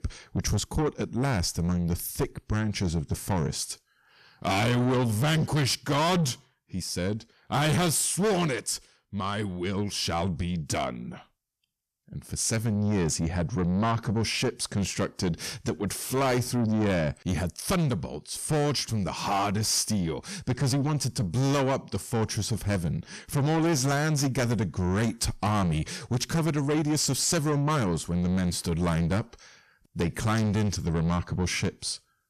which was caught at last among the thick branches of the forest. I will vanquish God, he said. I have sworn it. My will shall be done. And for seven years he had remarkable ships constructed that would fly through the air. He had thunderbolts forged from the hardest steel because he wanted to blow up the fortress of heaven. From all his lands he gathered a great army which covered a radius of several miles when the men stood lined up. They climbed into the remarkable ships.